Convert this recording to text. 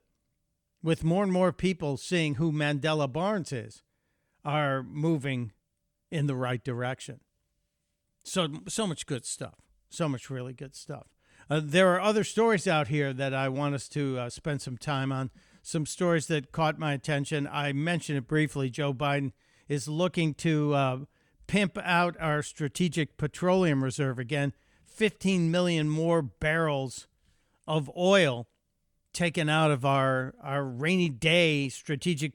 with more and more people seeing who Mandela Barnes is, are moving. In the right direction, so so much good stuff, so much really good stuff. Uh, there are other stories out here that I want us to uh, spend some time on. Some stories that caught my attention. I mentioned it briefly. Joe Biden is looking to uh, pimp out our strategic petroleum reserve again. Fifteen million more barrels of oil taken out of our, our rainy day strategic